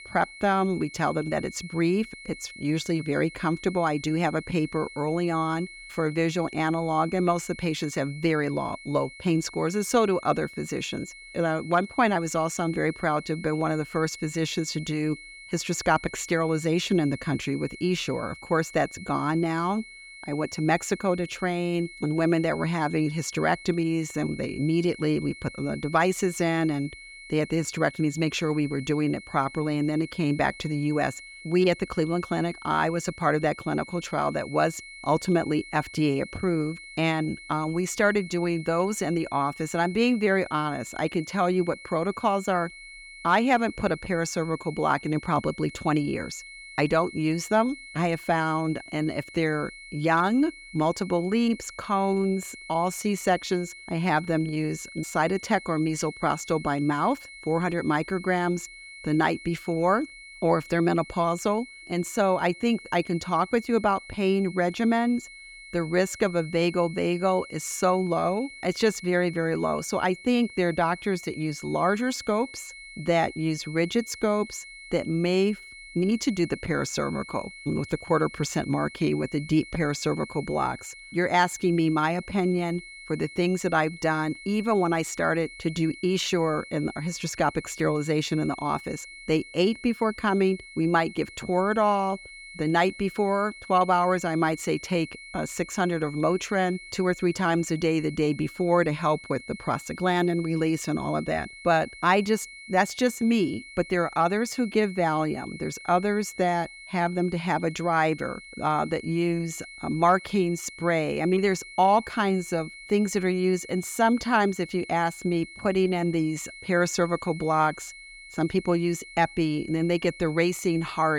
prep them. We tell them that it's brief. It's usually very comfortable. I do have a paper early on for a visual analog, and most of the patients have very low, low pain scores, and so do other physicians. And at one point, I was also I'm very proud to have been one of the first physicians to do hysteroscopic sterilization in the country with Eshore. Of course, that's gone now. I went to Mexico to train on women that were having hysterectomies, and they immediately we put the devices in, and they had the hysterectomies. Make sure we were doing it properly, and then it came back to the U.S. We at the Cleveland Clinic, I was a part of that clinical trial that was ultimately FDA approved, and uh, we started doing those in the office. And I'm being very honest; I can tell you what protocols are. I haven't put a paracervical block in in probably 20 years. I don't use them. I have found, and if they're Young, multiple leaps, cones, all C sections. I have them use Cytotech or Mesoprostol by mouth, 400 micrograms the night before, or if they're menopausal. And so I think I can talk with you about pain regimens. The risk of a vagal vagal is so low, it's just very, very low. So I think there are doctors that use larger scopes, that use rigid scopes, that may need to do the paraservical with the quarter percent marquee with the deep paraservical blocks you're asking me my opinion for the things that i've done even when i started to do eshore and our histoscopic sterilization in the office they ate before coming we might give toradol the night before 12 hours, I might say take uh, 600 of Motrin two or three times a day the day before to help with the prostaglandin release and all of that. But I just, that's just me. But there are others who give Valium. There's others that have them to have a driver uh, that use a marking spray. I mean, there's all kinds of things that are used. And sometimes, if you ask me, putting in these paracervical blocks. Some people use Epi, and then they get the racing